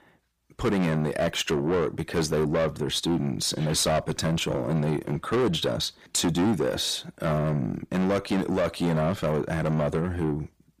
Putting in the extra work because they loved their students and they saw potential and they encouraged us to do this. Um, and lucky, lucky enough, I had a mother who